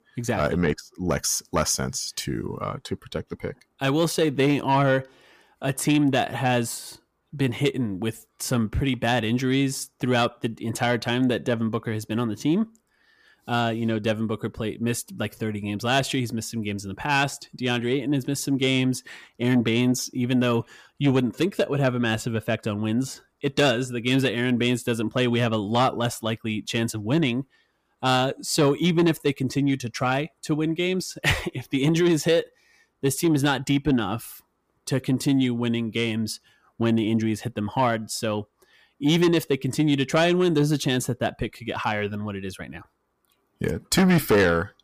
Exactly, uh, it makes less less sense to uh, to protect the pick. I will say they are a team that has been hitting with some pretty bad injuries throughout the entire time that Devin Booker has been on the team. Uh, you know, Devin Booker played, missed like 30 games last year. He's missed some games in the past. DeAndre Ayton has missed some games. Aaron Baines, even though you wouldn't think that would have a massive effect on wins, it does. The games that Aaron Baines doesn't play, we have a lot less likely chance of winning. Uh, so even if they continue to try to win games, if the injuries hit, this team is not deep enough to continue winning games when the injuries hit them hard. So, even if they continue to try and win, there's a chance that that pick could get higher than what it is right now. Yeah. To be fair,